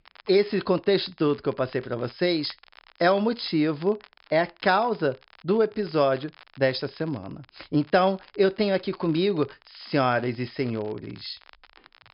esse contexto todo que eu passei para vocês é o um motivo é a causa do episódio desta semana. Então, eu tenho aqui comigo, senhoras e senhores,